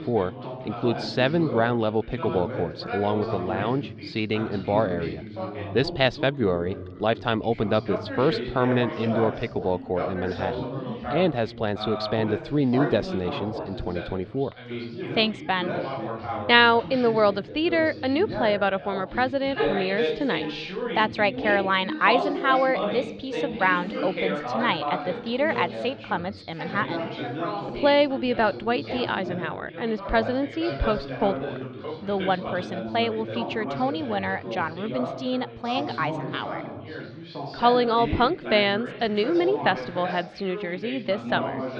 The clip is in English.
includes seven ground level pickleball courts along with a lounge, seating, and bar area. This past February, Lifetime opened up its first permanent indoor pickleball court in Manhattan and has plans to expand to three new destinations in 2024. Thanks, Ben. Now, in the world of theater, a new play about a former president premieres tonight. That's right, Caroline Eisenhower. This piece of ground opens tonight at the theater at St. Clement's in Manhattan. The play will be about Dwight D. Eisenhower and his presidency post Cold War. The one-person play will feature Tony winner John Rubinstein playing Eisenhower. Calling all punk fans, a new mini festival heads to New Jersey this summer.